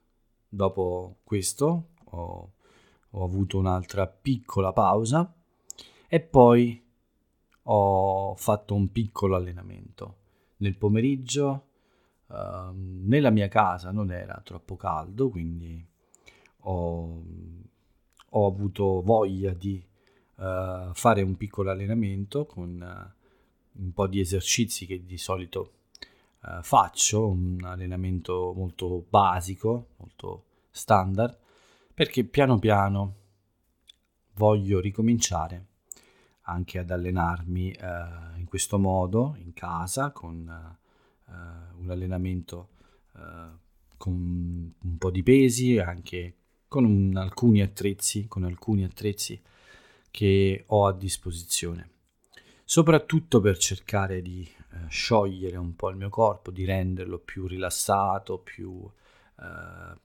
dopo questo ho, ho avuto un'altra piccola pausa e poi ho fatto un piccolo allenamento. Nel pomeriggio eh, nella mia casa non era troppo caldo, quindi ho, ho avuto voglia di eh, fare un piccolo allenamento con... Un po' di esercizi che di solito eh, faccio: un allenamento molto basico, molto standard, perché piano piano voglio ricominciare anche ad allenarmi eh, in questo modo in casa, con eh, un allenamento eh, con un po' di pesi, anche con, un, alcuni, attrezzi, con alcuni attrezzi che ho a disposizione. Soprattutto per cercare di eh, sciogliere un po' il mio corpo, di renderlo più rilassato, più, eh,